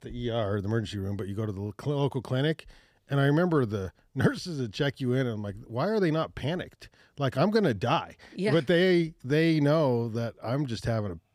the er the emergency room but you go to the local clinic and i remember the nurses that check you in and i'm like why are they not panicked like i'm gonna die yeah. but they they know that i'm just having a,